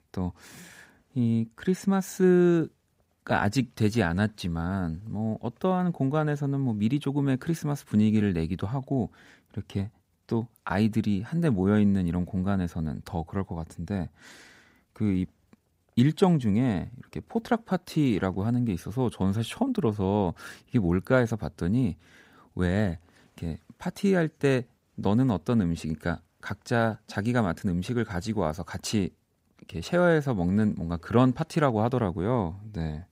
또이 크리스마스가 아직 되지 않았지만 뭐 어떠한 공간에서는 뭐 미리 조금의 크리스마스 분위기를 내기도 하고 이렇게또 아이들이 한데 모여 있는 이런 공간에서는 더 그럴 것 같은데 그 일정 중에 이렇게 포트락 파티라고 하는 게 있어서 저는 사실 처음 들어서 이게 뭘까 해서 봤더니 왜 이렇게 파티 할때 너는 어떤 음식? 그러니까 각자 자기가 맡은 음식을 가지고 와서 같이 이렇게 셰어해서 먹는 뭔가 그런 파티라고 하더라고요. 네,